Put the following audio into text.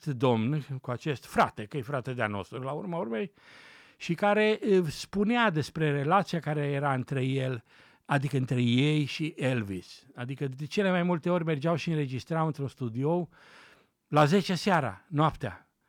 domn, cu acest frate, că e frate de a nostru, la urma urmei, și care spunea despre relația care era între el adică între ei și Elvis. Adică de cele mai multe ori mergeau și înregistrau într-un studio la 10 seara, noaptea.